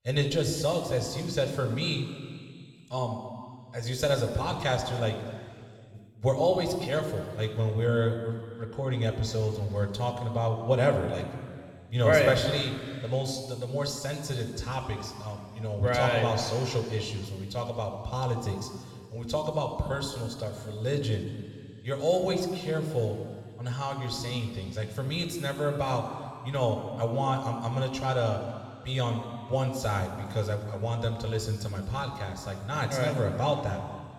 And it just sucks. As you said for me, um, as you said as a podcaster, like we're always careful. Like when we're we're recording episodes, when we're talking about whatever, like you know, right. especially the most the, the more sensitive topics. Um, you know, we right. talk about social issues, when we talk about politics, when we talk about personal stuff, religion, you're always careful. On how you're saying things, like for me, it's never about you know I want I'm I'm gonna try to be on one side because I I want them to listen to my podcast. Like, nah, it's right. never about that.